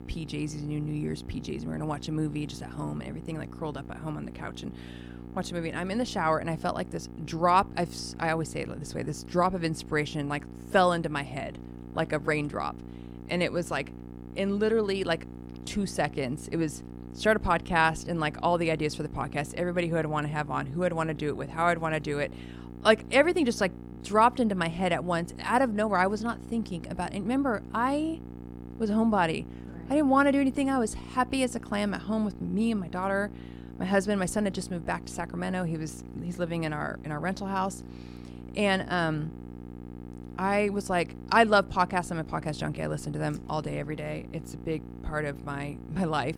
pjs these new new year's pjs and we we're going to watch a movie just at home and everything like curled up at home on the couch and watch a movie and i'm in the shower and i felt like this drop I've, i always say it this way this drop of inspiration like fell into my head like a raindrop and it was like in literally like two seconds it was start a podcast and like all the ideas for the podcast everybody who i'd want to have on who i'd want to do it with how i'd want to do it like everything just like dropped into my head at once out of nowhere i was not thinking about it and remember i was a homebody right. i didn't want to do anything i was happy as a clam at home with me and my daughter my husband my son had just moved back to sacramento he was he's living in our in our rental house and um i was like i love podcasts i'm a podcast junkie i listen to them all day every day it's a big part of my my